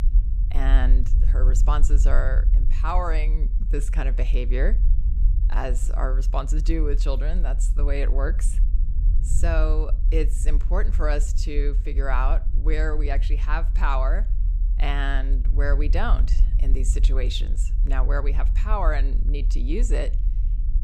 and her responses are empowering this kind of behavior, as our responses do with children. That's the way it works. So it's important for us to figure out where we actually have power. And where we don't in these situations. Now, where we have power and need to use it